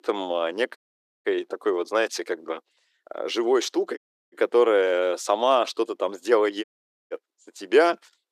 некой такой вот, знаете, как бы живой штукой, которая сама что-то там сделает за тебя.